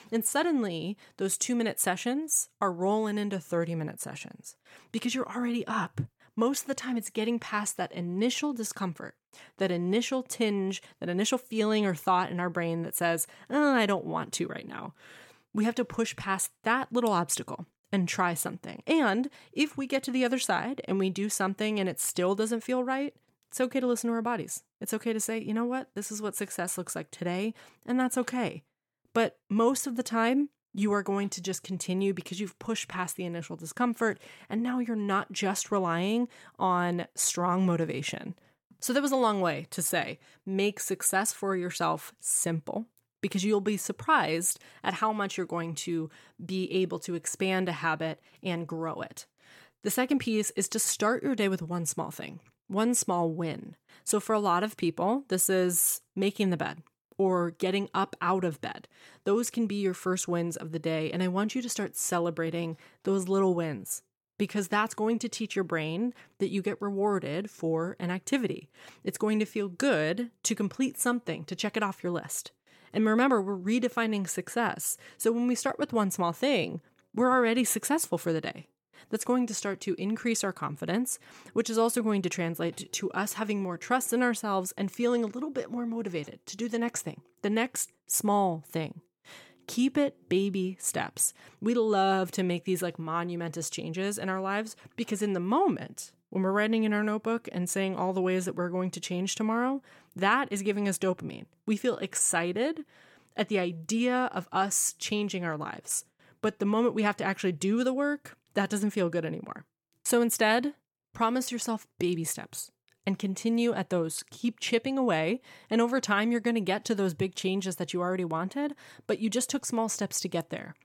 and suddenly those two minute sessions are rolling into 30 minute sessions because you're already up most of the time it's getting past that initial discomfort that initial tinge that initial feeling or thought in our brain that says oh, i don't want to right now we have to push past that little obstacle and try something. And if we get to the other side and we do something and it still doesn't feel right, it's okay to listen to our bodies. It's okay to say, you know what? This is what success looks like today. And that's okay. But most of the time, you are going to just continue because you've pushed past the initial discomfort. And now you're not just relying on strong motivation. So that was a long way to say make success for yourself simple. Because you'll be surprised at how much you're going to be able to expand a habit and grow it. The second piece is to start your day with one small thing, one small win. So, for a lot of people, this is making the bed or getting up out of bed. Those can be your first wins of the day. And I want you to start celebrating those little wins because that's going to teach your brain that you get rewarded for an activity. It's going to feel good to complete something, to check it off your list. And remember, we're redefining success. So when we start with one small thing, we're already successful for the day. That's going to start to increase our confidence, which is also going to translate to us having more trust in ourselves and feeling a little bit more motivated to do the next thing, the next small thing. Keep it baby steps. We love to make these like monumentous changes in our lives because in the moment, when we're writing in our notebook and saying all the ways that we're going to change tomorrow, that is giving us dopamine. We feel excited at the idea of us changing our lives. But the moment we have to actually do the work, that doesn't feel good anymore. So instead, promise yourself baby steps and continue at those. Keep chipping away. And over time, you're going to get to those big changes that you already wanted, but you just took small steps to get there.